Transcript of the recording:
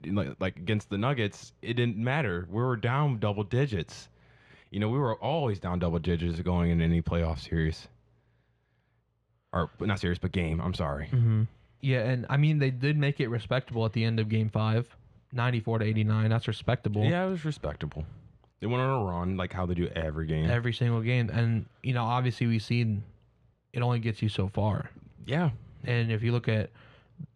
Like, like against the Nuggets, it didn't matter. We were down double digits. You know, we were always down double digits going in any playoff series. Or not serious but game. I'm sorry. Mm-hmm. Yeah. And I mean, they did make it respectable at the end of game five, 94 to 89. That's respectable. Yeah, it was respectable. They went on a run like how they do every game, every single game. And, you know, obviously we've seen it only gets you so far. Yeah. And if you look at